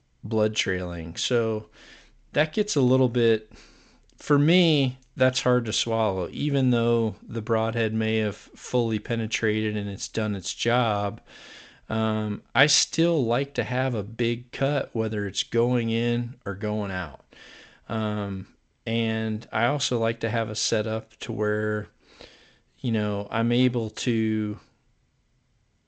blood trailing. So that gets a little bit for me that's hard to swallow even though the broadhead may have fully penetrated and it's done its job um i still like to have a big cut whether it's going in or going out um and i also like to have a setup to where you know i'm able to